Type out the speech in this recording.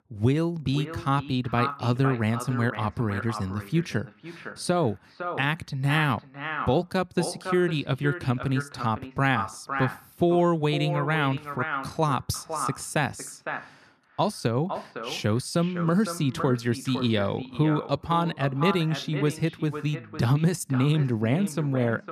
will be copied by other ransomware operators in the future. So act now, bulk up the security of your company's top brass before waiting around for CLOP's success. Also, show some mercy towards your CEO, who, upon admitting she was hit with the dumbest named ransomware